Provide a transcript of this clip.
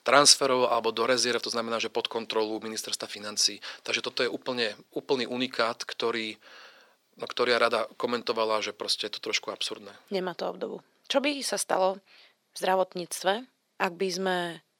transferov alebo do rezerv, to znamená, že pod kontrolu ministerstva financí. Takže toto je úplne, úplný unikát, ktorý, no, ktorý ja rada komentovala, že proste je to trošku absurdné. Nemá to obdobu. Čo by sa stalo v zdravotníctve, ak by sme